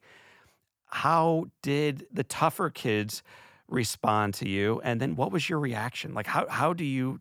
how did the tougher kids respond to you? And then what was your reaction? Like, how, how do you